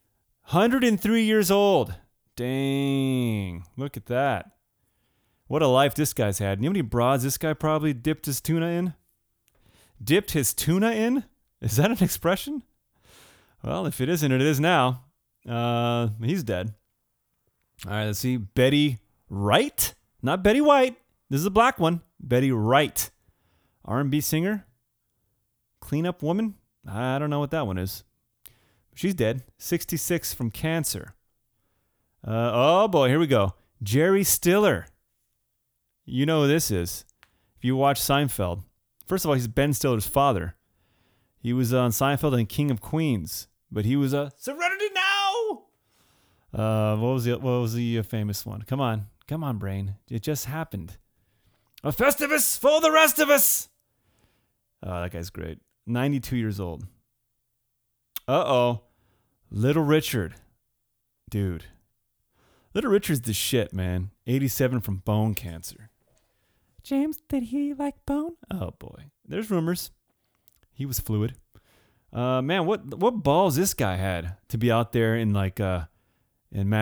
Hundred and three years old. Dang! Look at that. What a life this guy's had. You know how many bras this guy probably dipped his tuna in? Dipped his tuna in? Is that an expression? Well, if it isn't, it is now. Uh, he's dead. All right. Let's see, Betty Wright, not Betty White. This is a black one, Betty Wright, R&B singer, cleanup woman. I don't know what that one is. She's dead, sixty-six from cancer. Uh, oh boy, here we go, Jerry Stiller. You know who this is, if you watch Seinfeld. First of all, he's Ben Stiller's father. He was on Seinfeld and King of Queens, but he was a Serenity now. Uh, what was the, what was the famous one? Come on, come on, brain. It just happened. A festivus for the rest of us. Oh, that guy's great. Ninety-two years old. Uh oh, little Richard, dude. Little Richard's the shit, man. Eighty-seven from bone cancer. James, did he like bone? Oh boy, there's rumors. He was fluid. Uh, man, what what balls this guy had to be out there in like uh, in